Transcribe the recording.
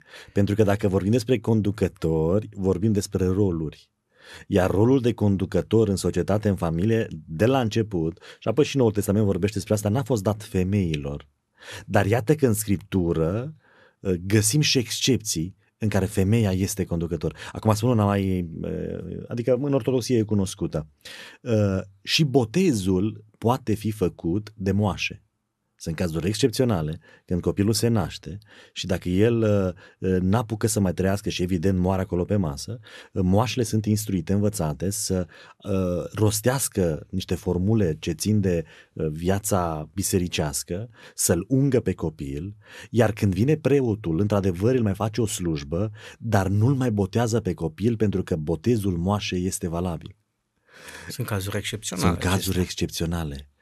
Pentru că dacă vorbim despre conducători, vorbim despre roluri. Iar rolul de conducător în societate, în familie, de la început, și apoi și noul testament vorbește despre asta, n-a fost dat femeilor. Dar iată că în scriptură găsim și excepții în care femeia este conducător. Acum spun una mai. adică în ortodoxie e cunoscută. Și botezul poate fi făcut de moașe. Sunt cazuri excepționale, când copilul se naște, și dacă el n-apucă să mai trăiască, și evident moare acolo pe masă, moașele sunt instruite, învățate să rostească niște formule ce țin de viața bisericească, să-l ungă pe copil, iar când vine preotul, într-adevăr, îl mai face o slujbă, dar nu-l mai botează pe copil pentru că botezul moașei este valabil. Sunt cazuri excepționale. Sunt cazuri acestea. excepționale.